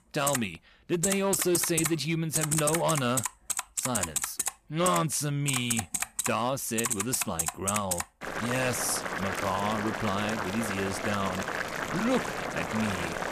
Tell me, did they also say that humans have no honor? Silence. Answer me, Da said with a slight growl. Yes, Makar replied with his ears down. Look at me.